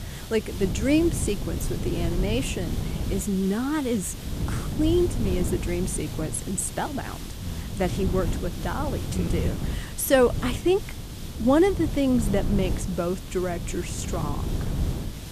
Like the dream sequence with the animation is not as clean to me as the dream sequence in Spellbound mm-hmm. that he worked with Dolly to mm-hmm. do. So I think one of the things that makes both directors strong